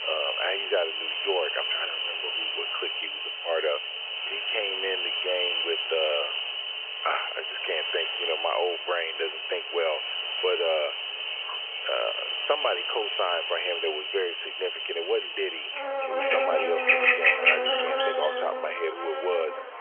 uh he's out of New York. I'm trying to remember who what click he was a part of, but he came in the game with uh I just can't think. You know, my old brain doesn't think well, but uh uh, somebody co-signed for him that was very significant. It wasn't Diddy. It was somebody else in the game, and I just can't think off the top of my head who it was.